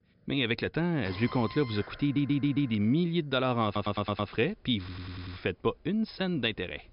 mais avec le temps, à ce compte-là vous a coûté des milliers de dollars en frais, puis vous ne faites pas une scène d'intérêt.